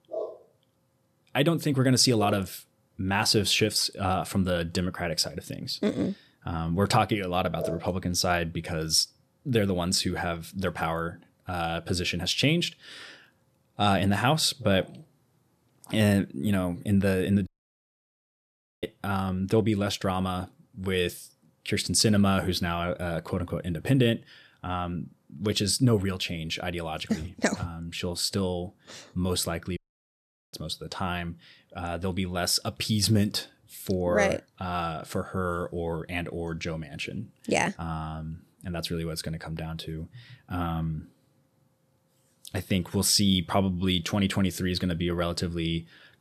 I don't think we're going to see a lot of massive shifts uh, from the Democratic side of things. Um, we're talking a lot about the Republican side because they're the ones who have their power uh, position has changed uh, in the House, but and, you know in the in the Senate, um, there'll be less drama with Kirsten Cinema, who's now a, a quote unquote independent. Um, which is no real change ideologically no. um, she'll still most likely Democrats most of the time uh, there'll be less appeasement for right. uh, for her or and or Joe Manchin yeah um, and that's really what it's going to come down to um I think we'll see probably 2023 is going to be a relatively